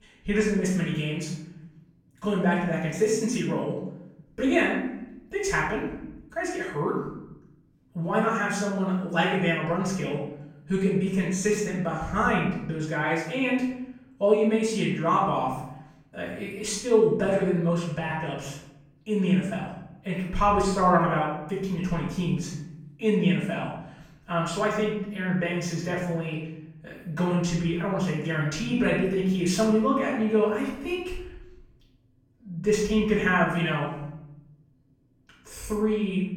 He doesn't miss many games. Going back to that consistency role. But again, things happen. Guys get hurt. Why not have someone like a Daniel Brunskill who can be consistent behind those guys and, while you may see a drop-off, uh, is still better than most backups in the NFL and could probably start on about 15 to 20 teams in the NFL. Um, so I think Aaron Banks is definitely going to be, I don't want to say guaranteed, but I do think he is someone you look at and you go, I think this team could have, you know, three